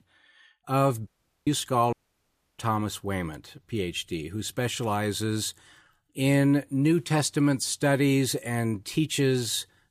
of byu scholar thomas wayment phd who specializes in new testament studies and teaches